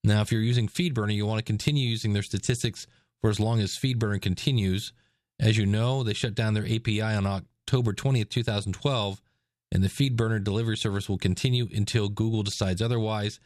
Now, if you're using FeedBurner, you want to continue using their statistics for as long as FeedBurner continues. As you know, they shut down their API on October 20th, 2012, and the FeedBurner delivery service will continue until Google decides otherwise.